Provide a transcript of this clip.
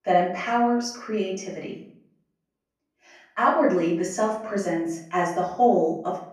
that empowers creativity. Outwardly, the self presents as the whole of